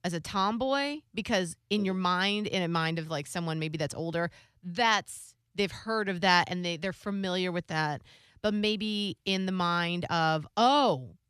as a tomboy, because in your mind, in a mind of like someone maybe that's older, that's they've heard of that and they, they're familiar with that but maybe in the mind of oh